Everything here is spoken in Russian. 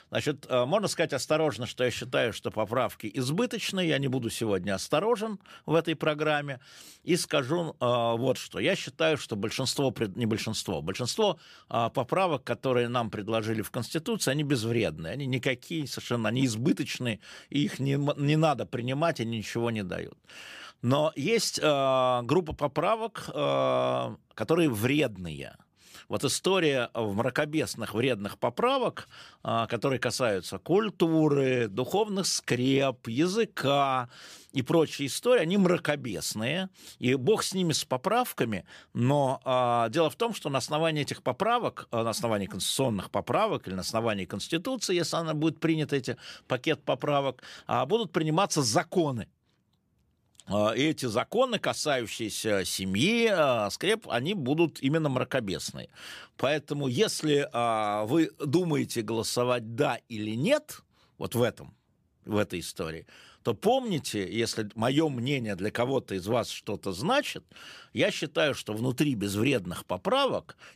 Значит, э, можно сказать осторожно, что я считаю, что поправки избыточны. Я не буду сегодня осторожен в этой программе и скажу: э, вот что я считаю, что большинство, не большинство, большинство а, поправок, которые нам предложили в Конституции, они безвредные, они никакие совершенно, они избыточные, их не не надо принимать, они ничего не дают. Но есть а, группа поправок, а, которые вредные. Вот история в мракобесных вредных поправок, которые касаются культуры, духовных скреп языка и прочей истории, они мракобесные и Бог с ними с поправками. Но дело в том, что на основании этих поправок, на основании конституционных поправок или на основании Конституции, если она будет принята, эти пакет поправок будут приниматься законы. И эти законы, касающиеся семьи, скреп, они будут именно мракобесные. Поэтому, если вы думаете голосовать да или нет, вот в этом. В этой истории, то помните, если мое мнение для кого-то из вас что-то значит: я считаю, что внутри безвредных поправок